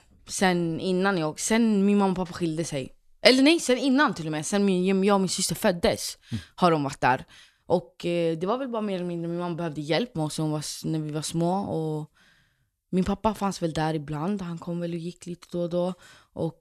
Sen innan jag Sen min mamma och pappa skilde sig. Eller nej, sen innan till och med. Sen min, jag och min syster föddes mm. har de varit där. Och eh, det var väl bara mer eller mindre, min mamma behövde hjälp med oss när, hon var, när vi var små. Och Min pappa fanns väl där ibland. Han kom väl och gick lite då och då.